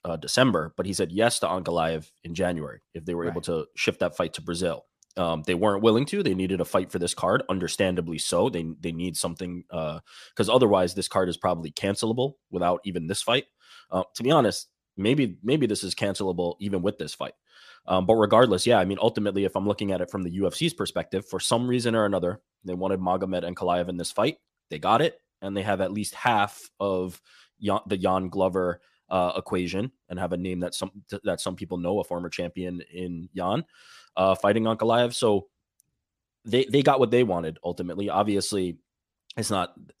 uh, december but he said yes to Ankalaev in january if they were right. able to shift that fight to brazil um, they weren't willing to they needed a fight for this card understandably so they, they need something uh because otherwise this card is probably cancelable without even this fight uh, to be honest maybe, maybe this is cancelable even with this fight. Um, but regardless, yeah, I mean, ultimately, if I'm looking at it from the UFC's perspective, for some reason or another, they wanted Magomed and Kalayev in this fight, they got it. And they have at least half of Yo- the Jan Glover, uh, equation and have a name that some, that some people know a former champion in Jan, uh, fighting on Kalayev. So they, they got what they wanted. Ultimately, obviously it's not